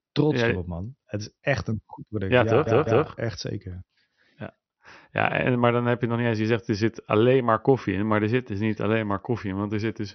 trots ja. op man het is echt een goed product ja, ja toch echt zeker ja, ja en, maar dan heb je nog niet eens je zegt er zit alleen maar koffie in maar er zit dus niet alleen maar koffie in want er zit dus